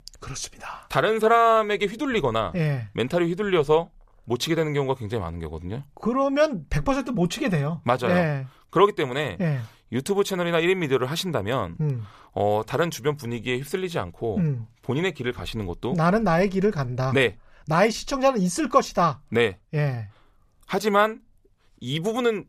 그렇습니다. 다른 사람에게 휘둘리거나, 예. 멘탈이 휘둘려서 못 치게 되는 경우가 굉장히 많은 거거든요. 그러면 100%못 치게 돼요. 맞아요. 예. 그렇기 때문에, 예. 유튜브 채널이나 일인 미디어를 하신다면 음. 어, 다른 주변 분위기에 휩쓸리지 않고 음. 본인의 길을 가시는 것도 나는 나의 길을 간다. 네. 나의 시청자는 있을 것이다. 네. 예. 하지만 이 부분은